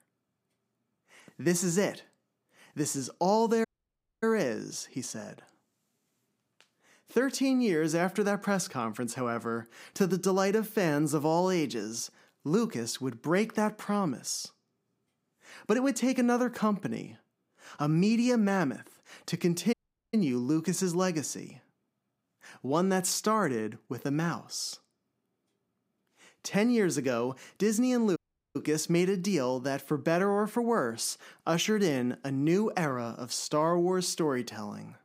This is it. This is all there is, he said. Thirteen years after that press conference, however, to the delight of fans of all ages, Lucas would break that promise. But it would take another company, a media mammoth, to continue Lucas's legacy, one that started with a mouse. Ten years ago, Disney and Lucas made a deal that, for better or for worse, ushered in a new era of Star Wars storytelling.